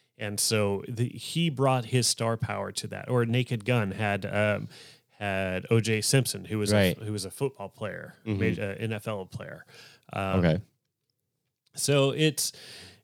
and so the, he brought his star power to that. Or Naked Gun had. Um, had OJ Simpson who was right. a, who was a football player mm-hmm. an uh, NFL player. Um, okay. So it's